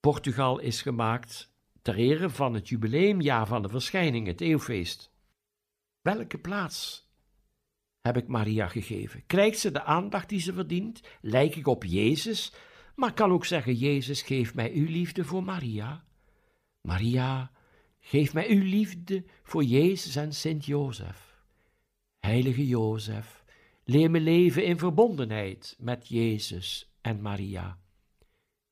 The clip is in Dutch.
Portugal is gemaakt... Ter ere van het jubileumjaar van de verschijning, het eeuwfeest. Welke plaats heb ik Maria gegeven? Krijgt ze de aandacht die ze verdient? Lijk ik op Jezus? Maar kan ook zeggen: Jezus, geef mij uw liefde voor Maria. Maria, geef mij uw liefde voor Jezus en Sint Jozef. Heilige Jozef, leer me leven in verbondenheid met Jezus en Maria.